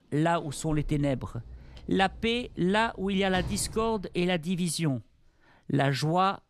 là où sont les ténèbres, la paix là où il y a la discorde et la division, la joie